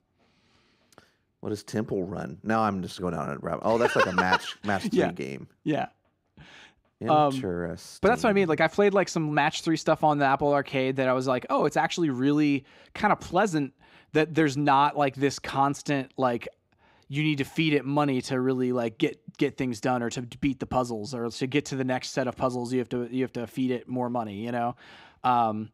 What does Temple run? Now I'm just going down and wrap. Oh, that's like a match three match yeah. game. Yeah. Um, but that's what I mean. Like I played like some match three stuff on the Apple Arcade that I was like, oh, it's actually really kind of pleasant that there's not like this constant like. You need to feed it money to really like get get things done, or to beat the puzzles, or to get to the next set of puzzles. You have to you have to feed it more money, you know. Um,